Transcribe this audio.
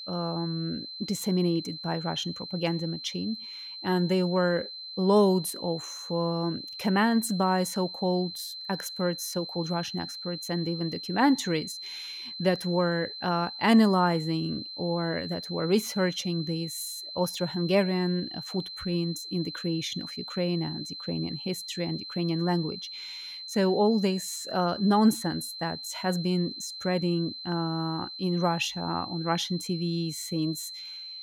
um, disseminated by Russian propaganda machine. And they were loads of uh, commands by so-called experts, so-called russian experts, and even documentaries that were uh, analyzing or that were researching this austro-hungarian footprint in the creation of ukraine and ukrainian history and ukrainian language. so all this uh, nonsense that has been spreading uh, in russia, on russian tv since